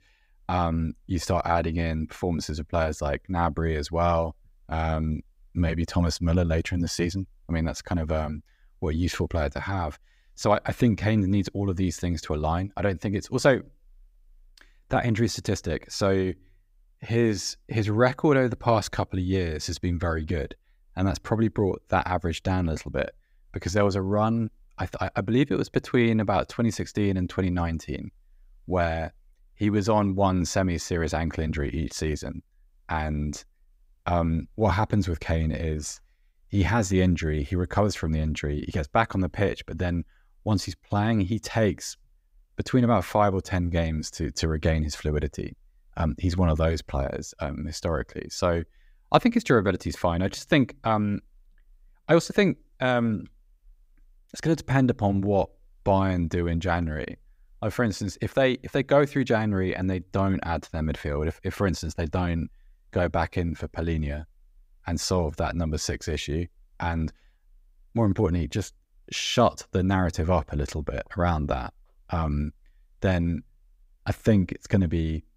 Um, you start adding in performances of players like Nabry as well. Um, maybe Thomas Miller later in the season. I mean, that's kind of um what a useful player to have. So I, I think Kane needs all of these things to align. I don't think it's also that injury statistic. So his his record over the past couple of years has been very good. And that's probably brought that average down a little bit because there was a run. I, th- I believe it was between about 2016 and 2019, where he was on one semi-serious ankle injury each season. And um, what happens with Kane is he has the injury, he recovers from the injury, he gets back on the pitch, but then once he's playing, he takes between about five or ten games to to regain his fluidity. Um, he's one of those players um, historically. So I think his durability is fine. I just think um, I also think. Um, it's going to depend upon what Bayern do in January. Like, for instance, if they if they go through January and they don't add to their midfield, if, if for instance, they don't go back in for Polina and solve that number six issue, and more importantly, just shut the narrative up a little bit around that, um, then I think it's going to be